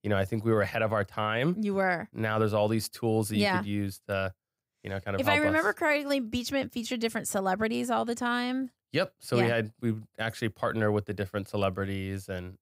you know, I think we were ahead of our time. You were. Now there's all these tools that yeah. you could use to, you know, kind of. If help I remember us. correctly, Beachmint featured different celebrities all the time. Yep. So, yeah. we, had, we actually partnered with the different celebrities and